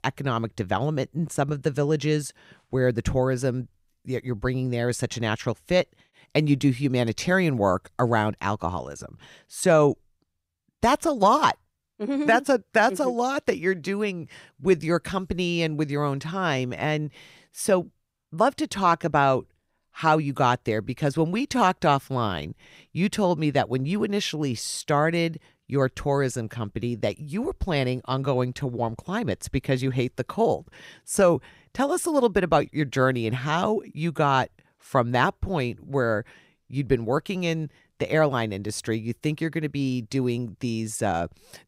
economic development in some of the villages where the tourism that you're bringing there is such a natural fit, and you do humanitarian work around alcoholism. So that's a lot. Mm-hmm. That's a that's mm-hmm. a lot that you're doing with your company and with your own time. and so love to talk about how you got there because when we talked offline, you told me that when you initially started, your tourism company that you were planning on going to warm climates because you hate the cold. So tell us a little bit about your journey and how you got from that point where you'd been working in the airline industry. You think you're going to be doing these uh,